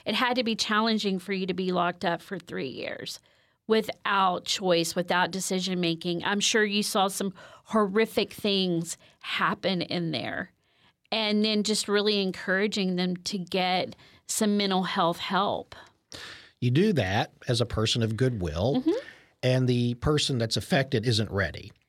It had to be challenging for you to be locked up for three years, without choice, without decision making. I'm sure you saw some horrific things happen in there. and then just really encouraging them to get some mental health help. You do that as a person of goodwill, mm-hmm. and the person that's affected isn't ready.